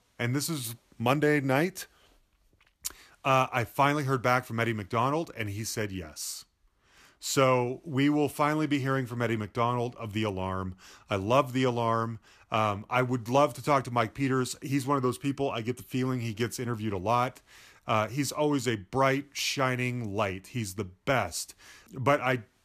and this is Monday night, uh, I finally heard back from Eddie McDonald and he said yes. So we will finally be hearing from Eddie McDonald of the alarm. I love the alarm. Um, I would love to talk to Mike Peters. He's one of those people. I get the feeling he gets interviewed a lot. Uh, he's always a bright, shining light. He's the best. But I.